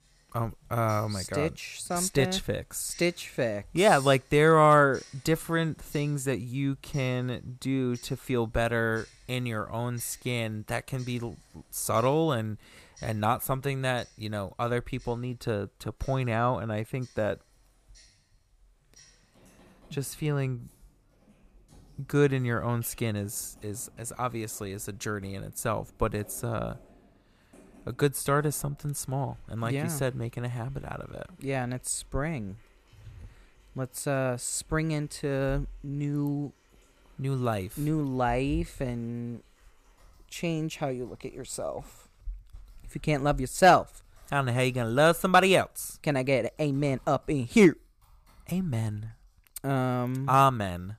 oh my god stitch something stitch fix stitch fix yeah like there are different things that you can do to feel better in your own skin, that can be subtle and and not something that you know other people need to to point out. And I think that just feeling good in your own skin is is as obviously as a journey in itself. But it's a uh, a good start is something small, and like yeah. you said, making a habit out of it. Yeah, and it's spring. Let's uh spring into new. New life. New life and change how you look at yourself. If you can't love yourself, how not know how you going to love somebody else? Can I get an amen up in here? Amen. Um. Amen.